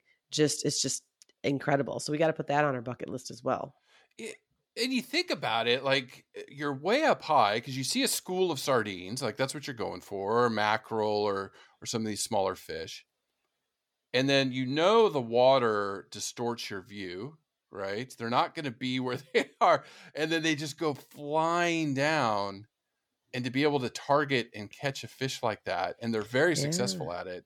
just it's just Incredible. So we got to put that on our bucket list as well. It, and you think about it, like you're way up high because you see a school of sardines, like that's what you're going for, or a mackerel, or or some of these smaller fish. And then you know the water distorts your view, right? They're not going to be where they are, and then they just go flying down. And to be able to target and catch a fish like that, and they're very yeah. successful at it.